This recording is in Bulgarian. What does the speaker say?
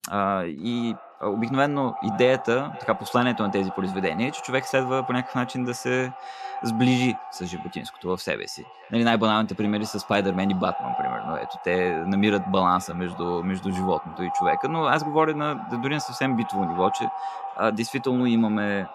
И обикновено идеята, така посланието на тези произведения е, че човек следва по някакъв начин да се сближи с животинското в себе си най баналните примери са Спайдермен и Батман, примерно. Ето, те намират баланса между, между животното и човека. Но аз говоря на, да дори на съвсем битво ниво, че а, действително имаме